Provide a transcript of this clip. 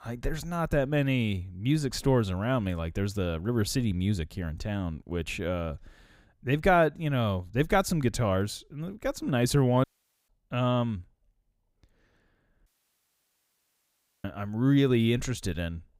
uh, there's not that many music stores around me. Like there's the River City Music here in town, which uh, they've got you know they've got some guitars and they've got some nicer ones, um, I, I'm really interested in.